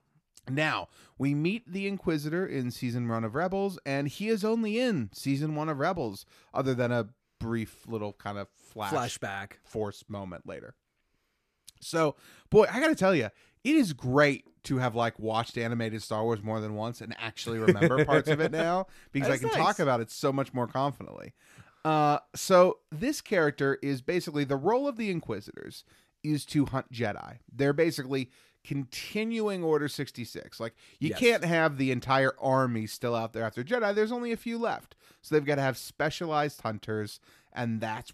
Now, we meet the Inquisitor in season one of Rebels, and he is only in season one of Rebels, other than a brief little kind of flash flashback force moment later. So, boy, I got to tell you it is great to have like watched animated star wars more than once and actually remember parts of it now because i can nice. talk about it so much more confidently uh, so this character is basically the role of the inquisitors is to hunt jedi they're basically continuing order 66 like you yes. can't have the entire army still out there after jedi there's only a few left so they've got to have specialized hunters and that's